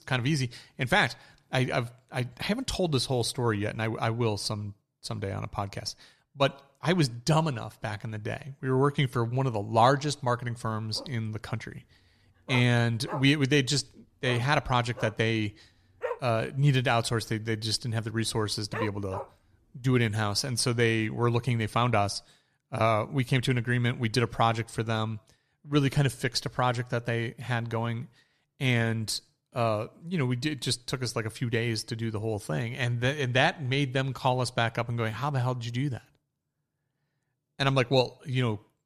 kind of easy. In fact, I I've, I haven't told this whole story yet, and I, I will some someday on a podcast. But I was dumb enough back in the day. We were working for one of the largest marketing firms in the country, and we they just they had a project that they. Uh, needed to outsource they, they just didn't have the resources to be able to do it in-house and so they were looking they found us uh, we came to an agreement we did a project for them really kind of fixed a project that they had going and uh, you know we did, it just took us like a few days to do the whole thing and, th- and that made them call us back up and going how the hell did you do that and i'm like well you know